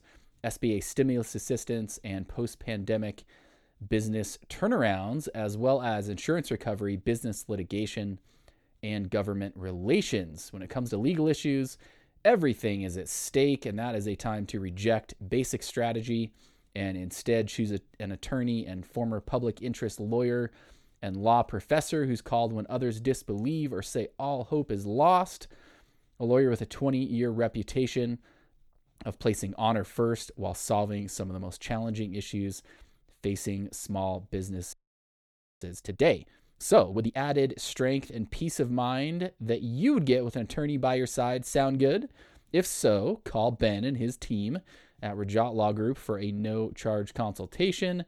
SBA stimulus assistance, and post pandemic business turnarounds, as well as insurance recovery, business litigation. And government relations. When it comes to legal issues, everything is at stake, and that is a time to reject basic strategy and instead choose an attorney and former public interest lawyer and law professor who's called when others disbelieve or say all hope is lost. A lawyer with a 20 year reputation of placing honor first while solving some of the most challenging issues facing small businesses today. So, would the added strength and peace of mind that you would get with an attorney by your side sound good? If so, call Ben and his team at Rajat Law Group for a no charge consultation.